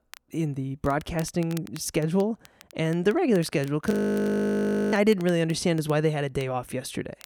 in the broadcasting schedule and the regular schedule, because thing I didn't really understand is why they had a day off yesterday.